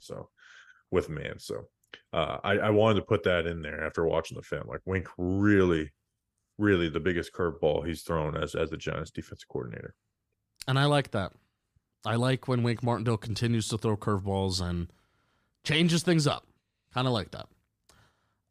so with man, so uh, I, I wanted to put that in there after watching the film, like Wink really. Really, the biggest curveball he's thrown as a as Giants defensive coordinator. And I like that. I like when Wink Martindale continues to throw curveballs and changes things up. Kind of like that.